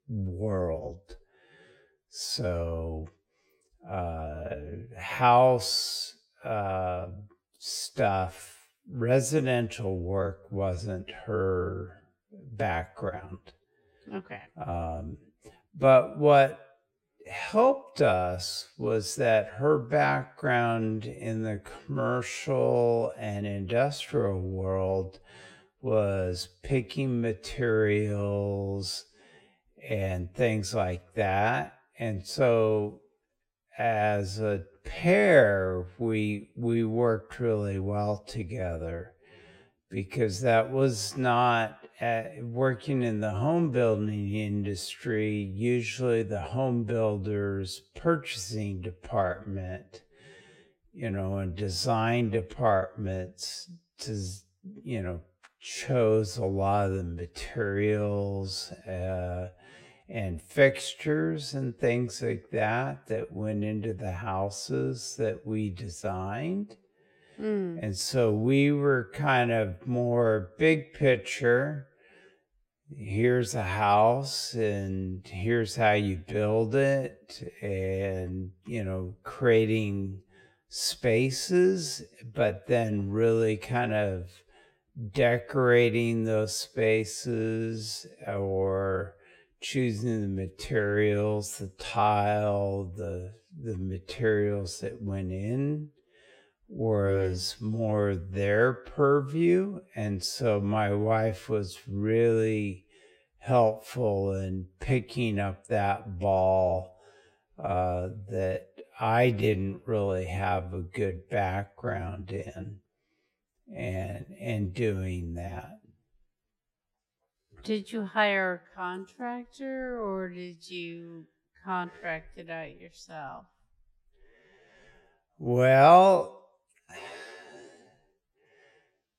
world. So, uh, house uh, stuff, residential work wasn't her background. Okay, um, But what helped us was that her background in the commercial and industrial world was picking materials. And things like that, and so as a pair, we we worked really well together because that was not at, working in the home building industry. Usually, the home builders' purchasing department, you know, and design departments, to you know, chose a lot of the materials uh, and fixtures and things like that that went into the houses that we designed. Mm. And so we were kind of more big picture. Here's a house, and here's how you build it, and you know, creating spaces, but then really kind of decorating those spaces or choosing the materials the tile the the materials that went in was right. more their purview and so my wife was really helpful in picking up that ball uh that I didn't really have a good background in and and doing that Did you hire a contractor or did you contract it out yourself? Well,